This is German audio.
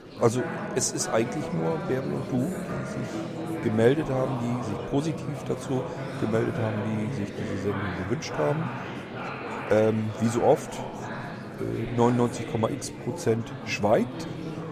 Also es ist eigentlich nur Bärbel und du, die sich gemeldet haben, die sich positiv dazu gemeldet haben, die sich diese Sendung gewünscht haben. Ähm, wie so oft äh, 99,x Prozent schweigt